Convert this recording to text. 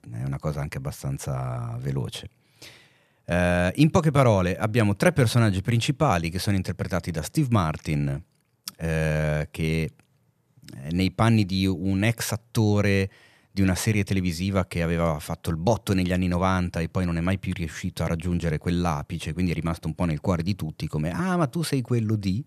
è una cosa anche abbastanza veloce. Uh, in poche parole abbiamo tre personaggi principali che sono interpretati da Steve Martin, uh, che nei panni di un ex attore di una serie televisiva che aveva fatto il botto negli anni 90 e poi non è mai più riuscito a raggiungere quell'apice, quindi è rimasto un po' nel cuore di tutti come ah ma tu sei quello di